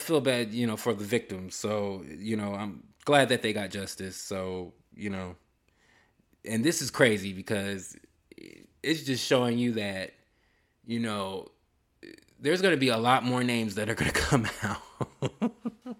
feel bad, you know, for the victims. So, you know, I'm glad that they got justice. So, you know, and this is crazy because it's just showing you that, you know, there's going to be a lot more names that are going to come